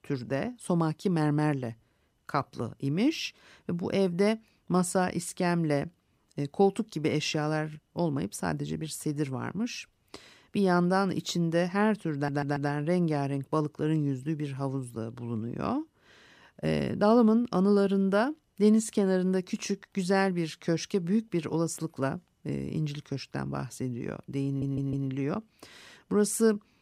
türde somaki mermerle kaplı imiş. Ve bu evde masa, iskemle, koltuk gibi eşyalar olmayıp sadece bir sedir varmış. Bir yandan içinde her türden rengarenk balıkların yüzdüğü bir havuzda bulunuyor. E, Dalımın anılarında deniz kenarında küçük, güzel bir köşke büyük bir olasılıkla İncil Köşk'ten bahsediyor, değiniliyor. Burası